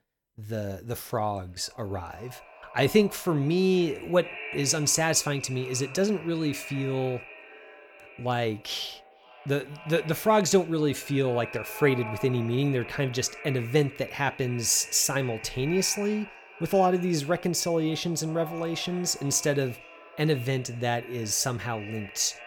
the, the frogs arrive. I think for me, what is unsatisfying to me is it doesn't really feel like the, the, the frogs don't really feel like they're freighted with any meaning. They're kind of just an event that happens simultaneously with a lot of these reconciliations and revelations instead of an event that is somehow linked